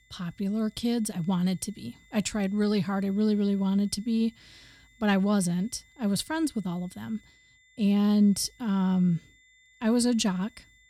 popular kids i wanted to be i tried really hard i really really wanted to be but i wasn't i was friends with all of them and um, i was a jock